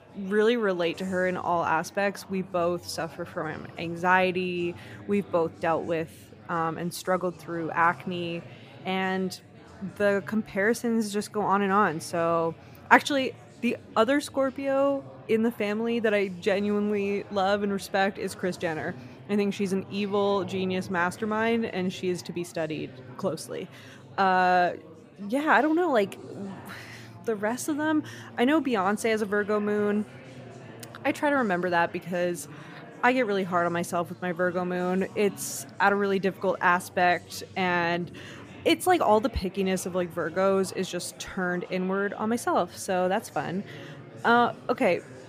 really relate to her in all aspects. We both suffer from anxiety. We've both dealt with um, and struggled through acne. And the comparisons just go on and on so actually the other scorpio in the family that i genuinely love and respect is chris jenner i think she's an evil genius mastermind and she is to be studied closely uh yeah i don't know like w- the rest of them i know beyonce has a virgo moon i try to remember that because i get really hard on myself with my virgo moon it's at a really difficult aspect and it's like all the pickiness of like Virgos is just turned inward on myself. So that's fun. Uh, okay,